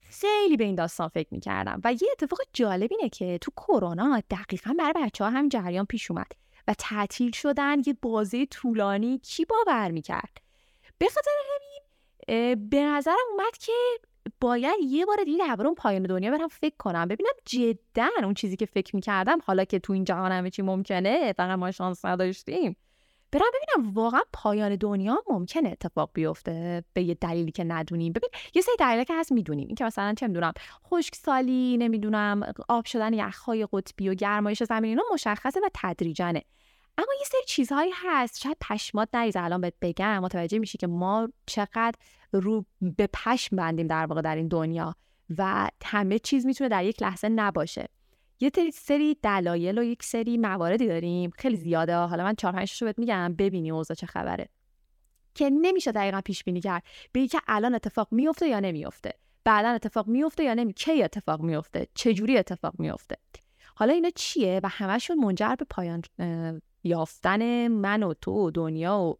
خیلی به این داستان فکر می کردم و یه اتفاق جالب اینه که تو کرونا دقیقا برای بچه ها هم جریان پیش اومد و تعطیل شدن یه بازه طولانی کی باور می کرد؟ به خاطر همین به نظرم اومد که باید یه بار دیگه در پایان دنیا برم فکر کنم ببینم جدا اون چیزی که فکر می کردم حالا که تو این جهان همه چی ممکنه فقط ما شانس نداشتیم برم ببینم واقعا پایان دنیا ممکنه اتفاق بیفته به یه دلیلی که ندونیم ببین یه سری دلایلی که هست میدونیم اینکه مثلا چه میدونم خشکسالی نمیدونم آب شدن یخ‌های قطبی و گرمایش زمین اینا مشخصه و تدریجانه اما یه سری چیزهایی هست شاید پشمات نریز الان بهت بگم متوجه میشی که ما چقدر رو به پشم بندیم در واقع در این دنیا و همه چیز میتونه در یک لحظه نباشه یه سری دلایل و یک سری مواردی داریم خیلی زیاده حالا من چهار پنج شو میگم ببینی اوضا چه خبره که نمیشه دقیقا پیش بینی کرد به که الان اتفاق میفته یا نمیفته بعدا اتفاق میفته یا نمی کی اتفاق میفته چه جوری اتفاق میفته حالا اینا چیه و همشون منجر به پایان اه... یافتن من و تو و دنیا و